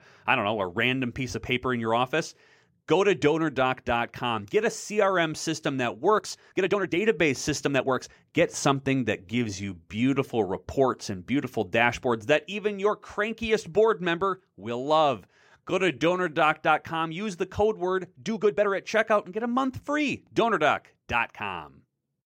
i don't know a random piece of paper in your office go to donordoc.com get a crm system that works get a donor database system that works get something that gives you beautiful reports and beautiful dashboards that even your crankiest board member will love go to donordoc.com use the code word do good better at checkout and get a month free donordoc.com